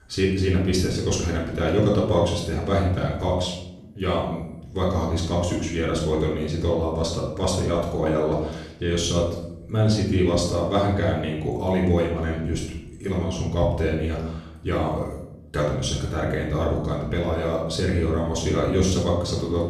siinä pisteessä, koska heidän pitää joka tapauksessa tehdä vähintään kaksi ja vaikka hakis kaksi yksi vierasvoiton, niin sitten ollaan vasta, vasta, jatkoajalla. Ja jos sä oot Man City vastaan vähänkään niin kuin alivoimainen just ilman sun kapteenia ja käytännössä ehkä tärkeintä arvokkainta pelaajaa Sergio Ramos, ja jos sä vaikka satut